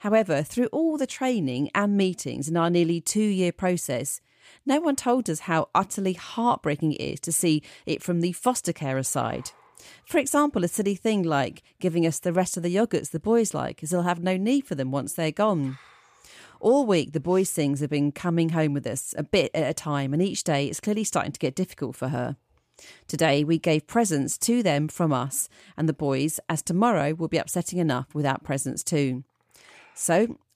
However, through all the training and meetings in our nearly two year process, no one told us how utterly heartbreaking it is to see it from the foster care side. For example, a silly thing like giving us the rest of the yogurts the boys like as they'll have no need for them once they're gone. All week the boys things have been coming home with us a bit at a time and each day it's clearly starting to get difficult for her. Today we gave presents to them from us and the boys as tomorrow will be upsetting enough without presents too. So,